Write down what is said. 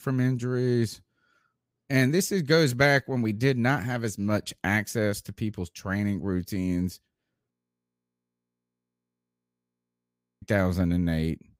from injuries, and this is, goes back when we did not have as much access to people's training routines. 2008,